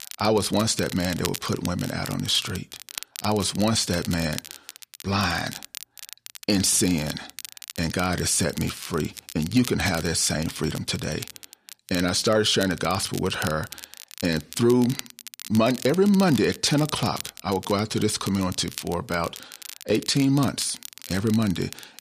I was once that man that would put women out on the street. I was once that man, blind in sin, and God has set me free. And you can have that same freedom today." And I started sharing the gospel with her. And through mon- every Monday at 10 o'clock, I would go out to this community for about 18 months every Monday